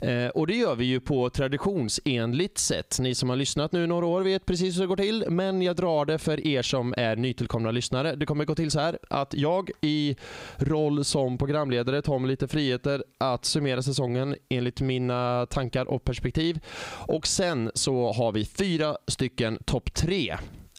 Eh, och det gör vi ju på traditionsenligt sätt. Ni som har lyssnat nu i några år vet precis hur det går till, men jag drar det för er som är nytillkomna lyssnare. Det kommer gå till så här att jag i roll som programledare tar mig lite friheter att summera säsongen enligt mina tankar och perspektiv. Och sen så har vi fyra stycken topp tre,